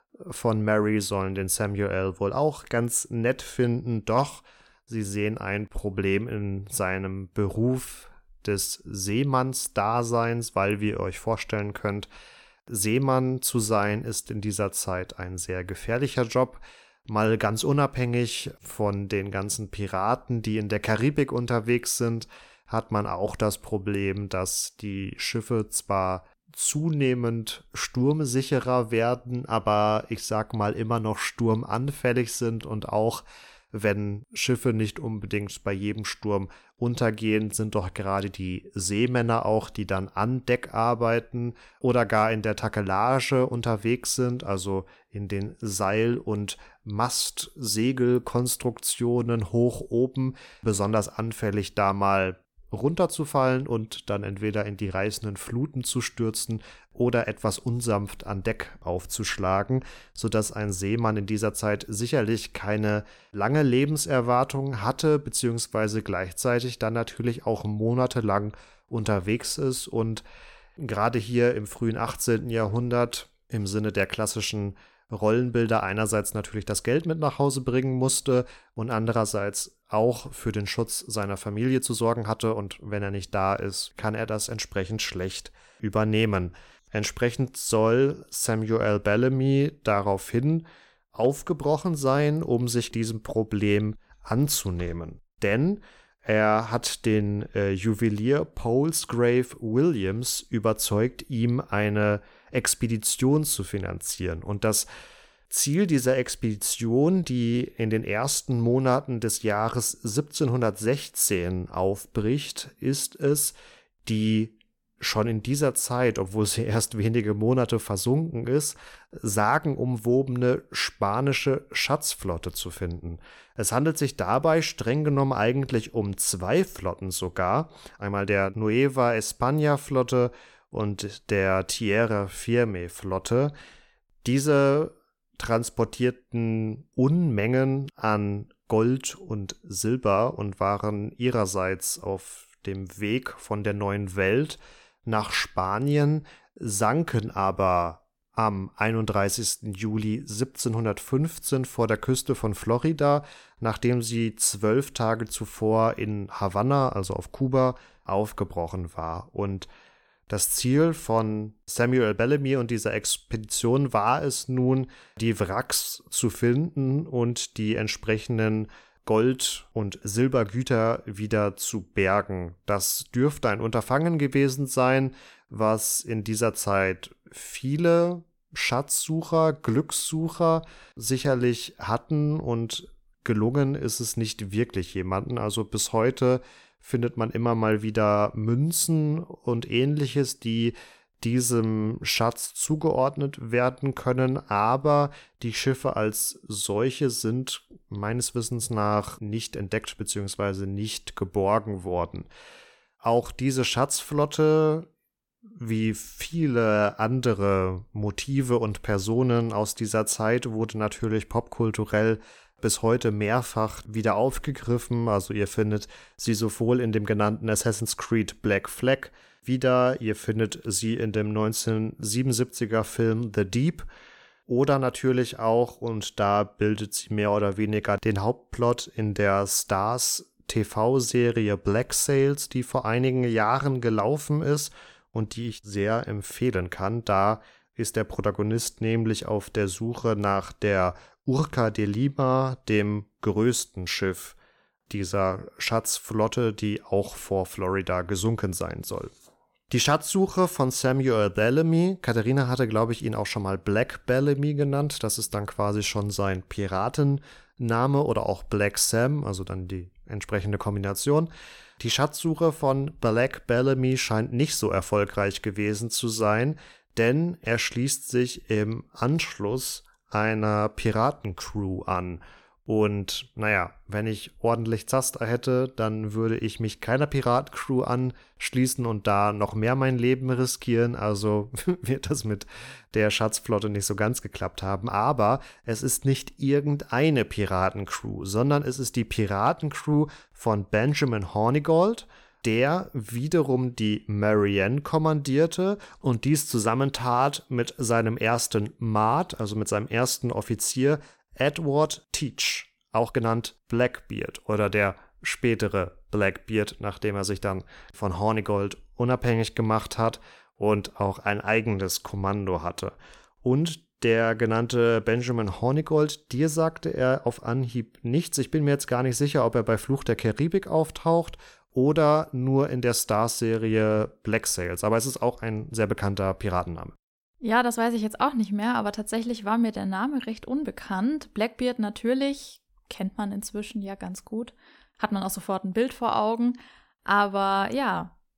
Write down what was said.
von Mary sollen den Samuel wohl auch ganz nett finden. Doch sie sehen ein Problem in seinem Beruf des Seemanns Daseins, weil wie ihr euch vorstellen könnt, Seemann zu sein ist in dieser Zeit ein sehr gefährlicher Job. Mal ganz unabhängig von den ganzen Piraten, die in der Karibik unterwegs sind, hat man auch das Problem, dass die Schiffe zwar zunehmend sturmsicherer werden, aber ich sag mal immer noch sturmanfällig sind und auch wenn Schiffe nicht unbedingt bei jedem Sturm untergehen, sind doch gerade die Seemänner auch, die dann an Deck arbeiten oder gar in der Takelage unterwegs sind, also in den Seil- und Mastsegelkonstruktionen hoch oben, besonders anfällig da mal runterzufallen und dann entweder in die reißenden Fluten zu stürzen oder etwas unsanft an Deck aufzuschlagen, so dass ein Seemann in dieser Zeit sicherlich keine lange Lebenserwartung hatte beziehungsweise gleichzeitig dann natürlich auch monatelang unterwegs ist und gerade hier im frühen 18. Jahrhundert im Sinne der klassischen Rollenbilder einerseits natürlich das Geld mit nach Hause bringen musste und andererseits auch für den Schutz seiner Familie zu sorgen hatte und wenn er nicht da ist, kann er das entsprechend schlecht übernehmen. Entsprechend soll Samuel Bellamy daraufhin aufgebrochen sein, um sich diesem Problem anzunehmen. Denn er hat den äh, Juwelier Polesgrave Williams überzeugt, ihm eine Expedition zu finanzieren. Und das Ziel dieser Expedition, die in den ersten Monaten des Jahres 1716 aufbricht, ist es, die schon in dieser Zeit, obwohl sie erst wenige Monate versunken ist, sagenumwobene spanische Schatzflotte zu finden. Es handelt sich dabei streng genommen eigentlich um zwei Flotten sogar. Einmal der Nueva España Flotte, und der Tierra Firme Flotte. Diese transportierten Unmengen an Gold und Silber und waren ihrerseits auf dem Weg von der neuen Welt nach Spanien, sanken aber am 31. Juli 1715 vor der Küste von Florida, nachdem sie zwölf Tage zuvor in Havanna, also auf Kuba, aufgebrochen war. Und das Ziel von Samuel Bellamy und dieser Expedition war es nun, die Wracks zu finden und die entsprechenden Gold- und Silbergüter wieder zu bergen. Das dürfte ein Unterfangen gewesen sein, was in dieser Zeit viele Schatzsucher, Glückssucher sicherlich hatten und gelungen ist es nicht wirklich jemanden. Also bis heute findet man immer mal wieder Münzen und ähnliches, die diesem Schatz zugeordnet werden können, aber die Schiffe als solche sind meines Wissens nach nicht entdeckt bzw. nicht geborgen worden. Auch diese Schatzflotte wie viele andere Motive und Personen aus dieser Zeit wurde natürlich popkulturell bis heute mehrfach wieder aufgegriffen. Also ihr findet sie sowohl in dem genannten Assassin's Creed Black Flag wieder, ihr findet sie in dem 1977er Film The Deep oder natürlich auch, und da bildet sie mehr oder weniger den Hauptplot in der Stars TV-Serie Black Sales, die vor einigen Jahren gelaufen ist. Und die ich sehr empfehlen kann. Da ist der Protagonist nämlich auf der Suche nach der Urca de Lima, dem größten Schiff dieser Schatzflotte, die auch vor Florida gesunken sein soll. Die Schatzsuche von Samuel Bellamy. Katharina hatte, glaube ich, ihn auch schon mal Black Bellamy genannt. Das ist dann quasi schon sein Piratenname oder auch Black Sam, also dann die entsprechende Kombination. Die Schatzsuche von Black Bellamy scheint nicht so erfolgreich gewesen zu sein, denn er schließt sich im Anschluss einer Piratencrew an. Und naja, wenn ich ordentlich Zaster hätte, dann würde ich mich keiner Pirat-Crew anschließen und da noch mehr mein Leben riskieren. Also wird das mit der Schatzflotte nicht so ganz geklappt haben. Aber es ist nicht irgendeine Piratencrew, sondern es ist die Piratencrew von Benjamin Hornigold, der wiederum die Marianne kommandierte und dies zusammentat mit seinem ersten Maat, also mit seinem ersten Offizier. Edward Teach, auch genannt Blackbeard oder der spätere Blackbeard, nachdem er sich dann von Hornigold unabhängig gemacht hat und auch ein eigenes Kommando hatte. Und der genannte Benjamin Hornigold, dir sagte er auf Anhieb nichts. Ich bin mir jetzt gar nicht sicher, ob er bei Fluch der Karibik auftaucht oder nur in der Star-Serie Black Sails, aber es ist auch ein sehr bekannter Piratenname. Ja, das weiß ich jetzt auch nicht mehr, aber tatsächlich war mir der Name recht unbekannt. Blackbeard natürlich, kennt man inzwischen ja ganz gut. Hat man auch sofort ein Bild vor Augen. Aber ja,